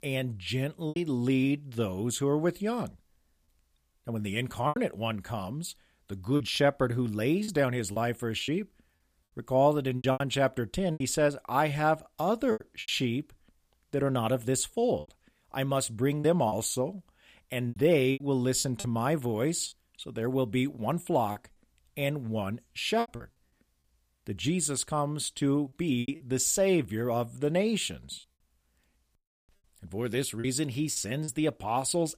and gently lead those who are with young. And when the incarnate one comes, the good shepherd who lays down his life for his sheep, recall that in John chapter ten he says, "I have other sheep, that are not of this fold. I must bring them also, and they will listen to my voice. So there will be one flock." And one shepherd. That Jesus comes to be the Savior of the nations. And for this reason, he sends the apostles